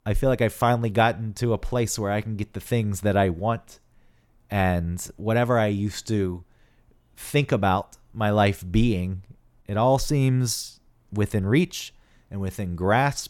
I feel like I've finally gotten to a place where I can get the things that I want, and whatever I used to think about my life being, it all seems within reach and within